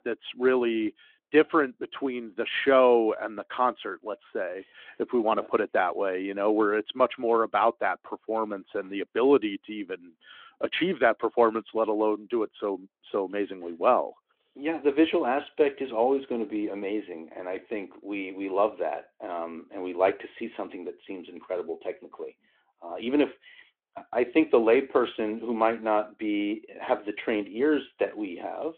that's really different between the show and the concert let's say if we want to put it that way you know where it's much more about that performance and the ability to even achieve that performance let alone do it so so amazingly well. Yeah the visual aspect is always going to be amazing and I think we we love that um, and we like to see something that seems incredible technically uh, even if I think the layperson who might not be have the trained ears that we have,